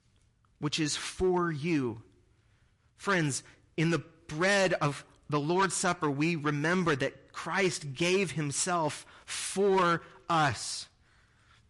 Which is for you. Friends, in the bread of the Lord's Supper, we remember that Christ gave himself for us